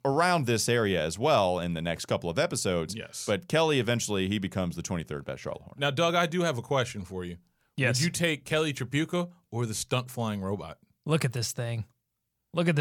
around this area as well in the next couple of episodes. Yes. But Kelly eventually he becomes the twenty third best Charlotte. Horn. Now, Doug, I do have a question for you. Yes. Would you take Kelly Trebucco or the stunt flying robot? Look at this thing! Look at